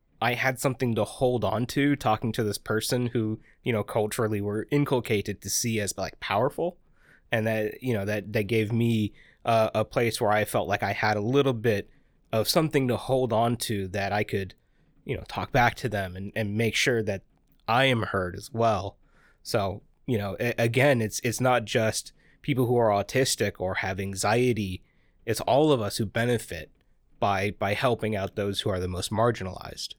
I had something to hold on to talking to this person who you know culturally were inculcated to see as like powerful and that you know that that gave me uh, a place where I felt like I had a little bit of something to hold on to that I could, you know talk back to them and, and make sure that i am heard as well so you know a- again it's it's not just people who are autistic or have anxiety it's all of us who benefit by by helping out those who are the most marginalized